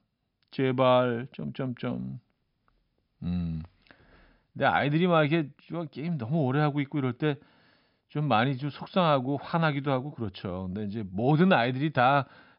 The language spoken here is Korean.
제발 좀좀 좀, 좀. 음. 근데 아이들이 만 게임 너무 오래 하고 있고 이럴 때좀 많이 좀 속상하고 화나기도 하고 그렇죠. 근데 이제 모든 아이들이